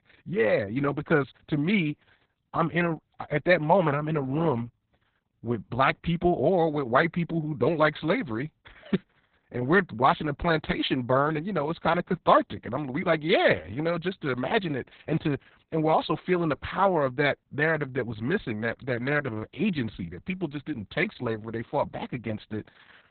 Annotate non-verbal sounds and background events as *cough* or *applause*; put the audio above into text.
yeah, you know, because to me, I'm in a, at that moment, I'm in a room with black people or with white people who don't like slavery. *laughs* And we're watching a plantation burn and you know it's kind of cathartic. And I'm be like, yeah, you know, just to imagine it and to and we're also feeling the power of that narrative that was missing, that that narrative of agency, that people just didn't take slavery, they fought back against it.